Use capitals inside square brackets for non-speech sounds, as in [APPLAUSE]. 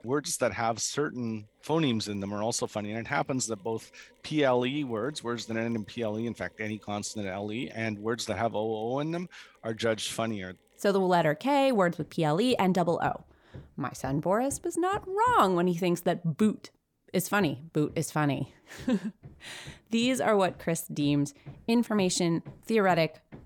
words that have certain phonemes in them are also funny, and it happens that both PLE words, words that end in PLE, in fact, any consonant LE, and words that have OO in them are judged funnier. So the letter K, words with PLE, and double O. My son Boris was not wrong when he thinks that boot is funny. Boot is funny. [LAUGHS] These are what Chris deems information theoretic